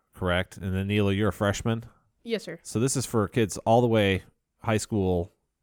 correct? And then Nilo, you're a freshman. Yes, sir. So, this is for kids all the way high school,